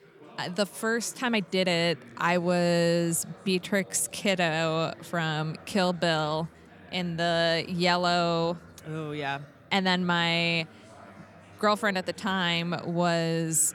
The first time I did it, I was Beatrix Kiddo from Kill Bill in the yellow. Oh yeah. And then my girlfriend at the time was